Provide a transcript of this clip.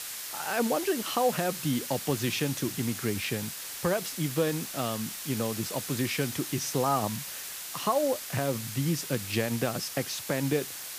I'm wondering how have the opposition to immigration, perhaps even, um, you know, this opposition to Islam, how have these agendas expanded?